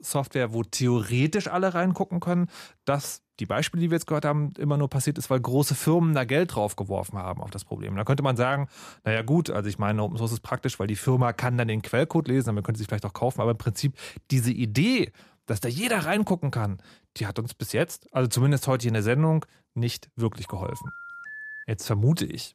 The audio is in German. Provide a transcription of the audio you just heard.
Software, wo theoretisch alle reingucken können, dass. Die Beispiele, die wir jetzt gehört haben, immer nur passiert ist, weil große Firmen da Geld draufgeworfen haben auf das Problem. Da könnte man sagen, naja gut, also ich meine, Open Source ist praktisch, weil die Firma kann dann den Quellcode lesen, dann könnte sie sich vielleicht auch kaufen, aber im Prinzip diese Idee, dass da jeder reingucken kann, die hat uns bis jetzt, also zumindest heute in der Sendung, nicht wirklich geholfen. Jetzt vermute ich,